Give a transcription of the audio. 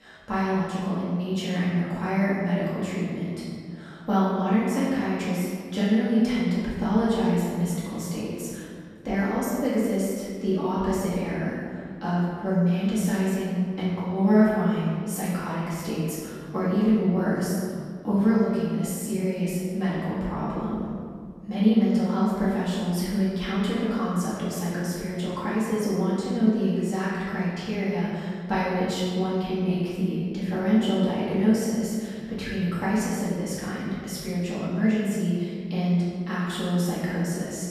biological in nature and require medical treatment. While modern psychiatrists generally tend to pathologize mystical states, there also exists the opposite error of romanticizing and glorifying psychotic states, or even worse, Overlooking a serious medical problem. Many mental health professionals who encounter the concept of psychospiritual crisis want to know the exact criteria by which one can make the differential diagnosis between a crisis of this kind, a spiritual emergency, and actual psychosis.